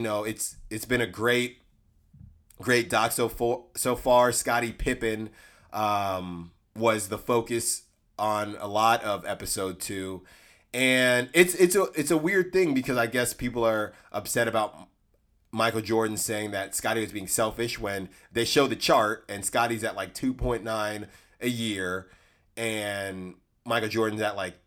know it's it's been a great great doc. so for so far scottie Pippen um, was the focus on a lot of episode 2 and it's it's a, it's a weird thing because i guess people are upset about michael jordan saying that scottie was being selfish when they show the chart and scottie's at like 2.9 a year and Michael Jordan's at like